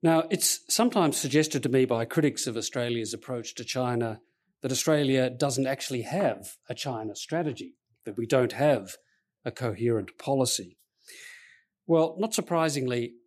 Now, it's sometimes suggested to me by critics of Australia's approach to China that Australia doesn't actually have a China strategy, that we don't have a coherent policy. Well, not surprisingly,